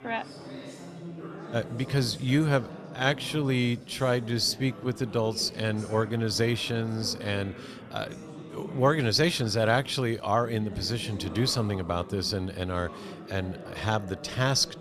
Uh, because you have actually tried to speak with adults and organizations and uh, organizations that actually are in the position to do something about this and, and are and have the task